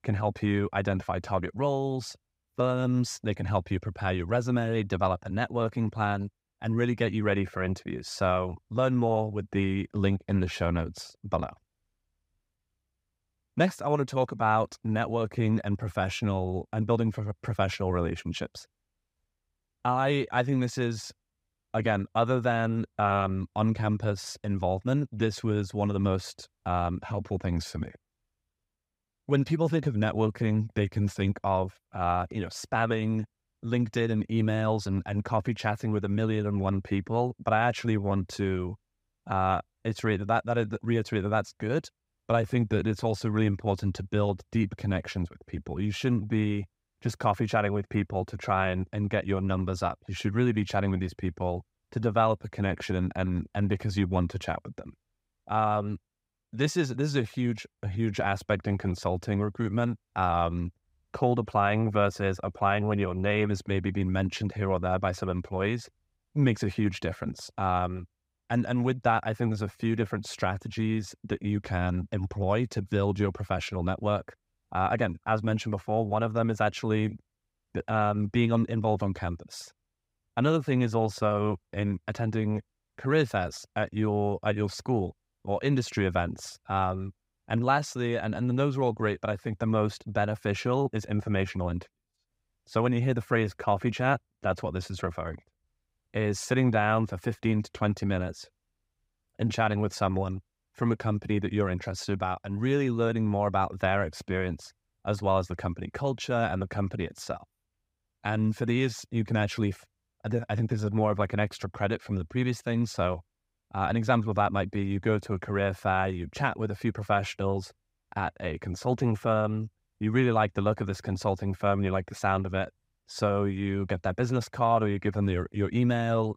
can help you identify target roles firms they can help you prepare your resume develop a networking plan and really get you ready for interviews so learn more with the link in the show notes below next i want to talk about networking and professional and building for professional relationships i i think this is Again, other than um, on-campus involvement, this was one of the most um, helpful things for me. When people think of networking, they can think of uh, you know spamming LinkedIn and emails and and coffee chatting with a million and one people. But I actually want to uh, iterate that that I'd reiterate that that's good. But I think that it's also really important to build deep connections with people. You shouldn't be just coffee chatting with people to try and, and get your numbers up you should really be chatting with these people to develop a connection and and, and because you want to chat with them um, this is this is a huge a huge aspect in consulting recruitment. Um, cold applying versus applying when your name has maybe been mentioned here or there by some employees makes a huge difference. Um, and and with that I think there's a few different strategies that you can employ to build your professional network. Uh, again, as mentioned before, one of them is actually um, being on, involved on campus. Another thing is also in attending career fairs at your at your school or industry events. Um, and lastly, and and those are all great, but I think the most beneficial is informational interviews. So when you hear the phrase "coffee chat," that's what this is referring: is sitting down for fifteen to twenty minutes and chatting with someone from a company that you're interested about and really learning more about their experience as well as the company culture and the company itself and for these you can actually i think this is more of like an extra credit from the previous thing so uh, an example of that might be you go to a career fair you chat with a few professionals at a consulting firm you really like the look of this consulting firm and you like the sound of it so you get that business card or you give them the, your email